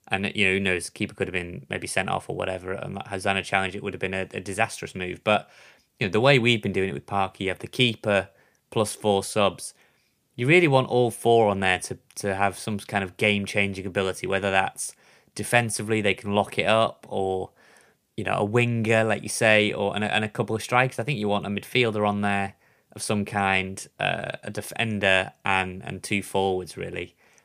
and you know, who knows, the keeper could have been maybe sent off or whatever. And that has that a challenge? It would have been a, a disastrous move. But you know, the way we've been doing it with Parky, you have the keeper plus four subs. You really want all four on there to to have some kind of game changing ability, whether that's defensively they can lock it up, or you know, a winger like you say, or and a, and a couple of strikes. I think you want a midfielder on there. Of some kind, uh, a defender and, and two forwards really,